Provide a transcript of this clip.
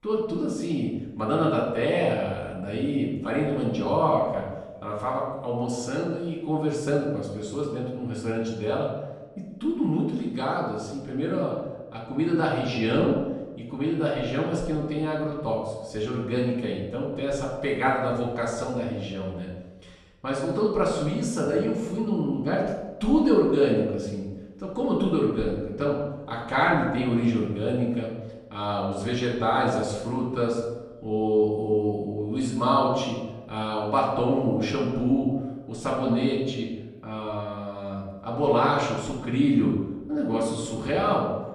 to, tudo assim madana da terra daí farinha de mandioca ela falava almoçando e conversando com as pessoas dentro de um restaurante dela e tudo muito ligado, assim, primeiro a, a comida da região, e comida da região, mas que não tem agrotóxico, seja orgânica aí. Então tem essa pegada da vocação da região, né? Mas voltando para a Suíça, daí eu fui num lugar que tudo é orgânico, assim. Então, como tudo é orgânico? Então, a carne tem origem orgânica, ah, os vegetais, as frutas, o, o, o esmalte, ah, o batom, o shampoo, o sabonete. A, a bolacha, o sucrilho um negócio surreal